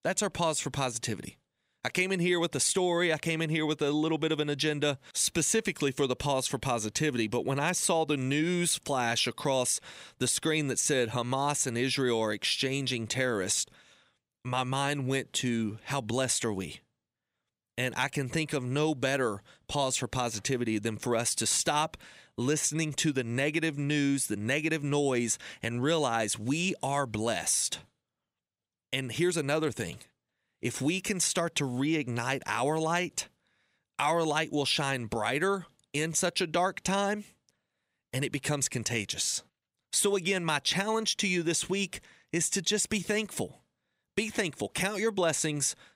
That's our pause for positivity. I came in here with a story. I came in here with a little bit of an agenda specifically for the pause for positivity. But when I saw the news flash across the screen that said Hamas and Israel are exchanging terrorists, my mind went to, How blessed are we? And I can think of no better pause for positivity than for us to stop listening to the negative news, the negative noise, and realize we are blessed. And here's another thing. If we can start to reignite our light, our light will shine brighter in such a dark time and it becomes contagious. So, again, my challenge to you this week is to just be thankful. Be thankful. Count your blessings.